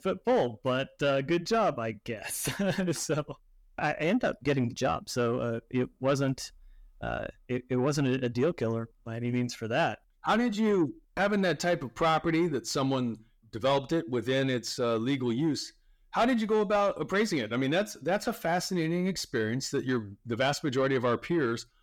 foot pole, but uh, good job, I guess. so I end up getting the job, so uh, it wasn't. Uh, it, it wasn't a deal killer by any means for that how did you having that type of property that someone developed it within its uh, legal use how did you go about appraising it i mean that's that's a fascinating experience that your the vast majority of our peers